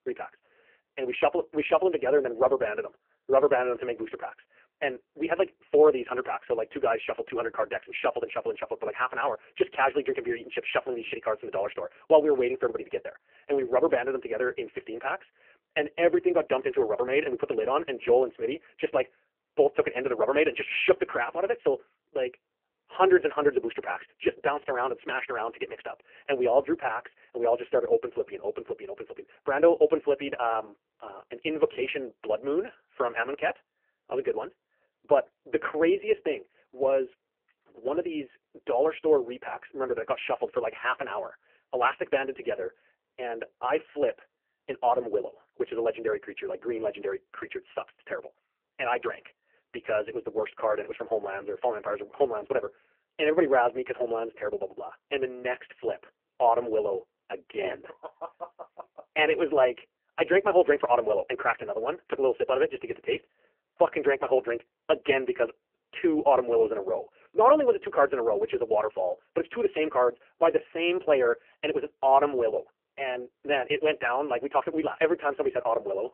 repacks and we shuffle we them together and then rubber banded them, rubber banded them to make booster packs. And we had like four of these 100 packs. So, like, two guys shuffled 200 card decks and shuffled and shuffled and shuffled for like half an hour, just casually drinking beer, eating chips, shuffling these shitty cards from the dollar store while we were waiting for everybody to get there. And we rubber banded them together in 15 packs. And everything got dumped into a Rubbermaid and we put the lid on, and Joel and Smitty just like, both took an end of the Rubbermaid and just shook the crap out of it. So like hundreds and hundreds of booster packs just bounced around and smashed around to get mixed up. And we all drew packs and we all just started open flipping, open flipping, open flipping. Brando open flippied um, uh, an Invocation Blood Moon from Amonkhet. That was a good one. But the craziest thing was one of these dollar store repacks remember that it got shuffled for like half an hour elastic banded together and i flip an autumn willow which is a legendary creature like green legendary creature it sucks it's terrible and i drank because it was the worst card and it was from homelands or fallen empires or homelands whatever and everybody razzed me because homelands is terrible blah blah blah and the next flip autumn willow again and it was like i drank my whole drink for autumn willow and cracked another one took a little sip out of it just to get the taste fucking drank my whole drink again because two autumn willows in a row not only was it two cards in a row which is a waterfall but it's two of the same cards by the same player and it was an autumn willow and man it went down like we talked about we laughed every time somebody said autumn willow